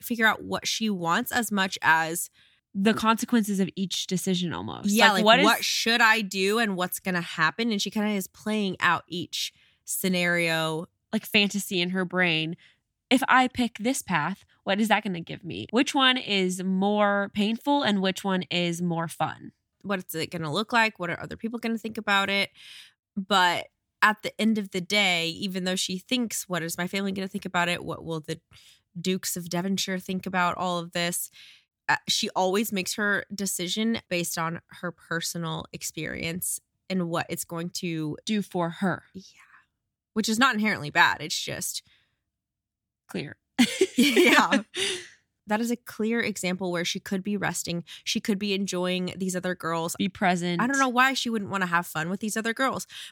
figure out what she wants as much as the consequences of each decision. Almost, yeah. Like, like what, what, is, what should I do, and what's going to happen? And she kind of is playing out each scenario, like fantasy, in her brain. If I pick this path, what is that going to give me? Which one is more painful and which one is more fun? What's it going to look like? What are other people going to think about it? But at the end of the day, even though she thinks, what is my family going to think about it? What will the Dukes of Devonshire think about all of this? Uh, she always makes her decision based on her personal experience and what it's going to do for her. Yeah. Which is not inherently bad. It's just clear yeah that is a clear example where she could be resting she could be enjoying these other girls be present i don't know why she wouldn't want to have fun with these other girls